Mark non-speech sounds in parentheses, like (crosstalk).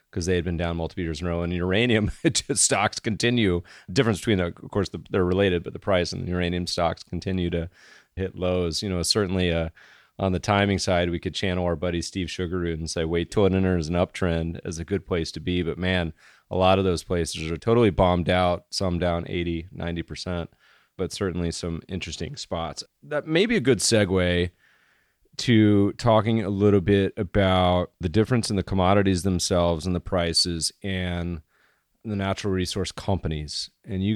because they had been down multi meters in a row, and uranium (laughs) stocks continue. Difference between, the, of course, the, they're related, but the price and uranium stocks continue to hit lows. You know, certainly uh, on the timing side, we could channel our buddy Steve Sugaroot and say wait till it enters an uptrend as a good place to be. But man, a lot of those places are totally bombed out. Some down 80, 90 percent, but certainly some interesting spots. That may be a good segue. To talking a little bit about the difference in the commodities themselves and the prices and the natural resource companies. And